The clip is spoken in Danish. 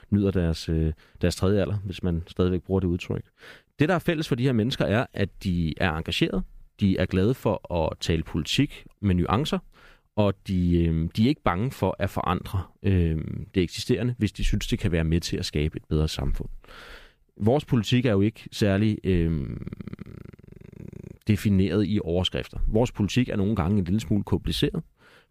nyder deres, øh, deres tredje alder, hvis man stadigvæk bruger det udtryk. Det, der er fælles for de her mennesker, er, at de er engagerede, de er glade for at tale politik med nuancer, og de, øh, de er ikke bange for at forandre øh, det eksisterende, hvis de synes, det kan være med til at skabe et bedre samfund. Vores politik er jo ikke særlig øh, defineret i overskrifter. Vores politik er nogle gange en lille smule kompliceret.